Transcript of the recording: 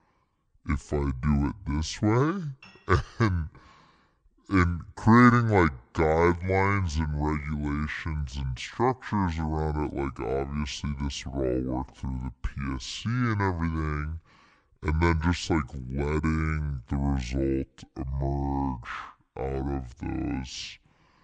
if i do it this way and and creating like guidelines and regulations and structures around it like obviously this would all work through the psc and everything and then just like letting the result emerge out of those